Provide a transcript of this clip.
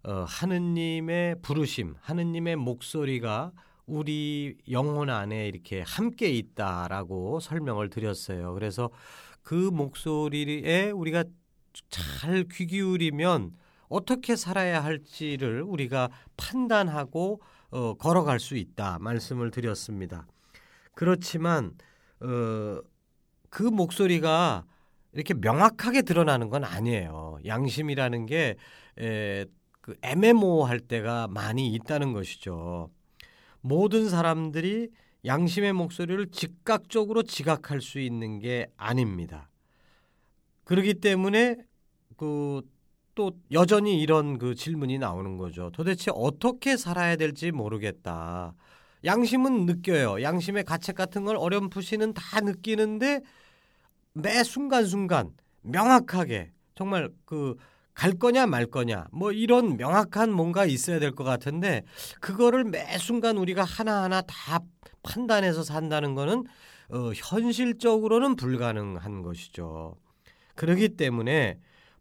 어, 하느님의 부르심, 하느님의 목소리가 우리 영혼 안에 이렇게 함께 있다 라고 설명을 드렸어요. 그래서 그 목소리에 우리가 잘귀 기울이면 어떻게 살아야 할지를 우리가 판단하고 어, 걸어갈 수 있다 말씀을 드렸습니다. 그렇지만 어, 그 목소리가 이렇게 명확하게 드러나는 건 아니에요. 양심이라는 게그 애매모호할 때가 많이 있다는 것이죠. 모든 사람들이 양심의 목소리를 즉각적으로 지각할 수 있는 게 아닙니다. 그러기 때문에 그또 여전히 이런 그 질문이 나오는 거죠 도대체 어떻게 살아야 될지 모르겠다 양심은 느껴요 양심의 가책 같은 걸 어렴풋이는 다 느끼는데 매 순간순간 명확하게 정말 그갈 거냐 말 거냐 뭐 이런 명확한 뭔가 있어야 될것 같은데 그거를 매 순간 우리가 하나하나 다 판단해서 산다는 거는 어 현실적으로는 불가능한 것이죠 그러기 때문에